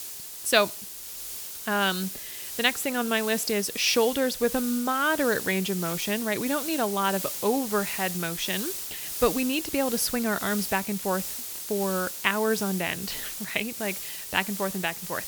So, um the next thing on my list is shoulders with a moderate range of motion right we don't need a lot of overhead motion but we need to be able to swing our arms back and forth for hours on end right like back and forth and back and